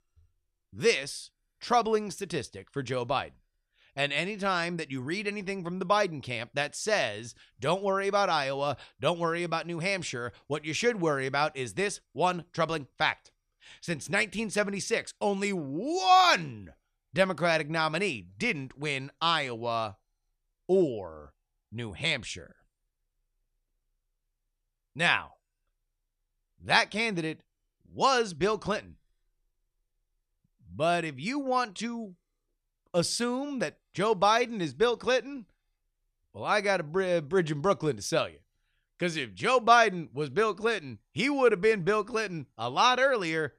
this troubling statistic for Joe Biden. And anytime that you read anything from the Biden camp that says, don't worry about Iowa, don't worry about New Hampshire, what you should worry about is this one troubling fact. Since 1976, only one Democratic nominee didn't win Iowa or New Hampshire. Now, that candidate. Was Bill Clinton. But if you want to assume that Joe Biden is Bill Clinton, well, I got a bridge in Brooklyn to sell you. Because if Joe Biden was Bill Clinton, he would have been Bill Clinton a lot earlier